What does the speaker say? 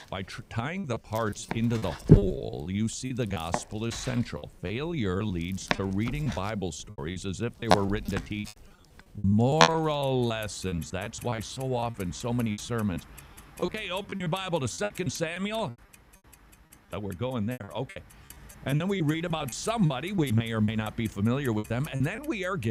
by t- tying the parts into the whole you see the gospel is central failure leads to reading bible stories as if they were written to teach moral lessons that's why so often so many sermons okay open your bible to second samuel that we're going there okay and then we read about somebody we may or may not be familiar with them and then we are